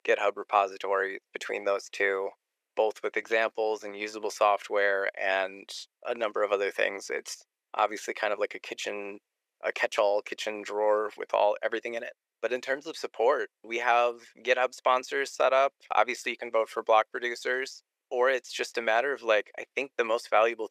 GitHub repositories between those two both with examples and usable software and a number of other things. It's obviously kind of like a kitchen, a catch all kitchen drawer with all everything in it. But in terms of support, we have GitHub sponsors set up. Obviously you can vote for block producers, or it's just a matter of like, I think the most valuable